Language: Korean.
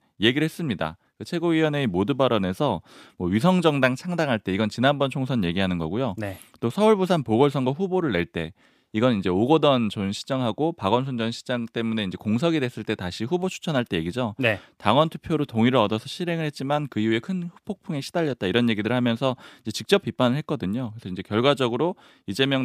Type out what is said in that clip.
얘기를 했습니다. 최고위원회의 모두 발언에서 뭐 위성정당 창당할 때 이건 지난번 총선 얘기하는 거고요. 네. 또 서울 부산 보궐선거 후보를 낼 때. 이건 이제 오거던존 시장하고 박원순 전 시장 때문에 이제 공석이 됐을 때 다시 후보 추천할 때 얘기죠. 네. 당원 투표로 동의를 얻어서 실행을 했지만 그 이후에 큰 폭풍에 시달렸다 이런 얘기들 하면서 이제 직접 비판을 했거든요. 그래서 이제 결과적으로 이재명